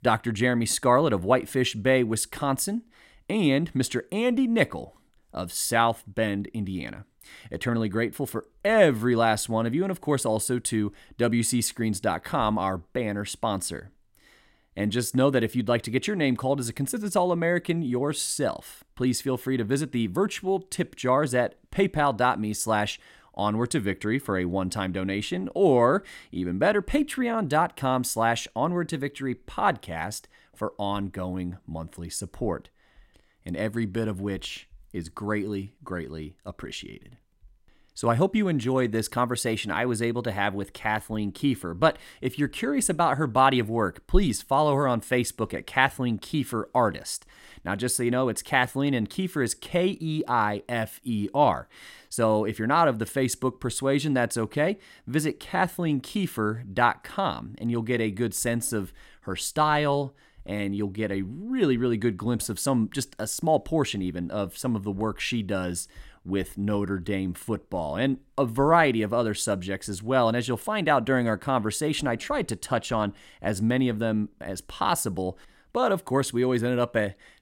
Dr. Jeremy Scarlett of Whitefish Bay, Wisconsin, and Mr. Andy Nickel of South Bend, Indiana. Eternally grateful for every last one of you, and of course also to WCScreens.com, our banner sponsor and just know that if you'd like to get your name called as a consistent all-american yourself please feel free to visit the virtual tip jars at paypal.me slash onward to victory for a one-time donation or even better patreon.com slash onward to podcast for ongoing monthly support and every bit of which is greatly greatly appreciated so I hope you enjoyed this conversation I was able to have with Kathleen Kiefer. But if you're curious about her body of work, please follow her on Facebook at Kathleen Kiefer Artist. Now just so you know, it's Kathleen and Kiefer is K E I F E R. So if you're not of the Facebook persuasion, that's okay. Visit kathleenkiefer.com and you'll get a good sense of her style and you'll get a really really good glimpse of some just a small portion even of some of the work she does. With Notre Dame football and a variety of other subjects as well. And as you'll find out during our conversation, I tried to touch on as many of them as possible. But of course, we always ended up a